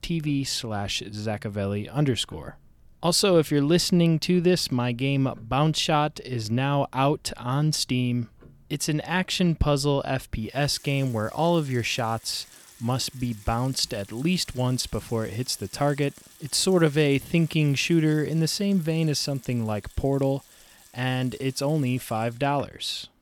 slash zachavelli underscore also if you're listening to this my game bounce shot is now out on steam it's an action puzzle fps game where all of your shots must be bounced at least once before it hits the target. It's sort of a thinking shooter in the same vein as something like Portal, and it's only